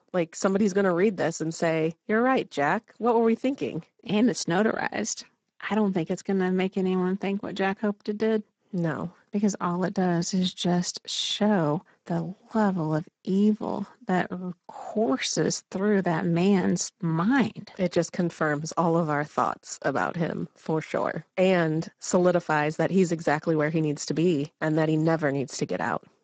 Like somebody's going to read this and say, You're right, Jack. What were we thinking? And it's notarized. I don't think it's going to make anyone think what Jack hoped it did. No, because all it does is just show the level of evil that courses through that man's mind it just confirms all of our thoughts about him for sure and solidifies that he's exactly where he needs to be and that he never needs to get out.